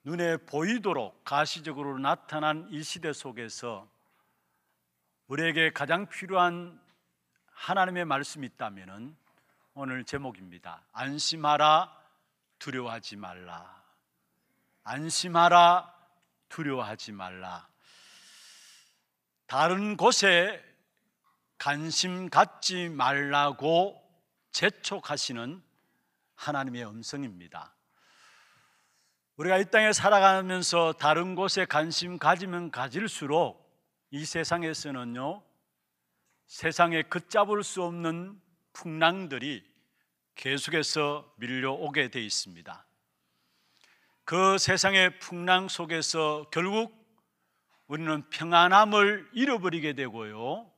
눈에 보이도록 가시적으로 나타난 이 시대 속에서 우리에게 가장 필요한 하나님의 말씀이 있다면은 오늘 제목입니다. 안심하라 두려워하지 말라. 안심하라 두려워하지 말라. 다른 곳에 관심 갖지 말라고 재촉하시는 하나님의 음성입니다. 우리가 이 땅에 살아가면서 다른 곳에 관심 가지면 가질수록 이 세상에서는요, 세상에 그 잡을 수 없는 풍랑들이 계속해서 밀려오게 돼 있습니다. 그 세상의 풍랑 속에서 결국 우리는 평안함을 잃어버리게 되고요.